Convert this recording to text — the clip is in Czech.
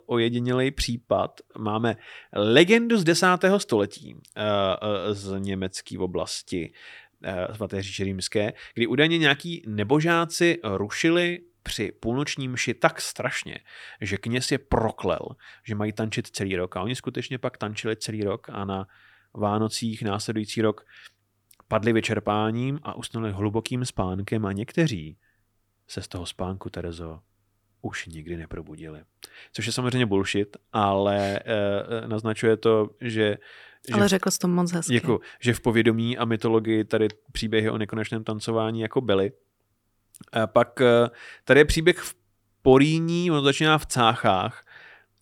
ojedinělý případ. Máme legendu z 10. století z německé oblasti svaté říče římské, kdy údajně nějaký nebožáci rušili při půlnoční mši tak strašně, že kněz je proklel, že mají tančit celý rok. A oni skutečně pak tančili celý rok a na Vánocích následující rok padli vyčerpáním a usnuli hlubokým spánkem a někteří se z toho spánku Terezo už nikdy neprobudili. Což je samozřejmě bullshit, ale eh, naznačuje to, že... že ale řekl jsi to moc hezky. Že v povědomí a mytologii tady příběhy o nekonečném tancování jako byly. A pak tady je příběh v poríní, on začíná v Cáchách.